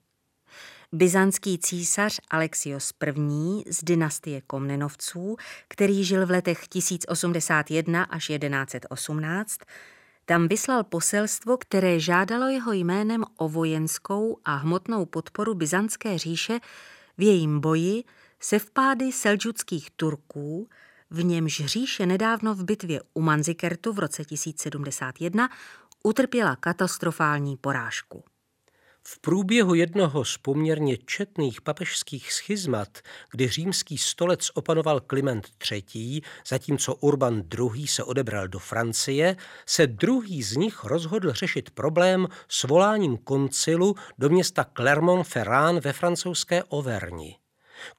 Byzantský císař Alexios I. z dynastie Komnenovců, který žil v letech 1081 až 1118, tam vyslal poselstvo, které žádalo jeho jménem o vojenskou a hmotnou podporu Byzantské říše v jejím boji se vpády selžudských Turků, v němž říše nedávno v bitvě u Manzikertu v roce 1071 utrpěla katastrofální porážku. V průběhu jednoho z poměrně četných papežských schizmat, kdy římský stolec opanoval Klement III., zatímco Urban II. se odebral do Francie, se druhý z nich rozhodl řešit problém s voláním koncilu do města Clermont-Ferrand ve francouzské overni.